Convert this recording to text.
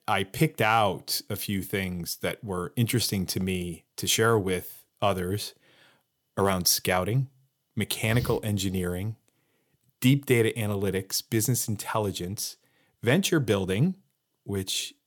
I picked out a few things that were interesting to me to share with others around scouting, mechanical engineering, deep data analytics, business intelligence, venture building, which